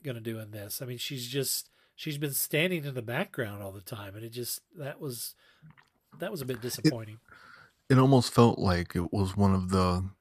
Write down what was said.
going to do in this?" I mean, she's just she's been standing in the background all the time, and it just that was that was a bit disappointing. It, it almost felt like it was one of the